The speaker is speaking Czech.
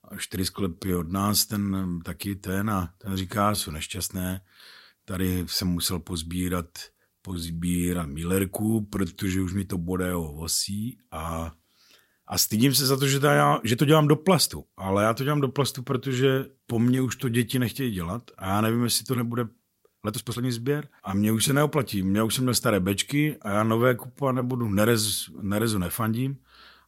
čtyři sklepy od nás, ten taky ten a ten říká, jsou nešťastné. Tady jsem musel pozbírat, pozbírat Millerku, protože už mi to bude vosí. A, a stydím se za to, že to dělám do plastu. Ale já to dělám do plastu, protože po mně už to děti nechtějí dělat a já nevím, jestli to nebude letos poslední sběr a mě už se neoplatí. Mě už jsem měl staré bečky a já nové kupa nebudu, nerezu, nerezu nefandím.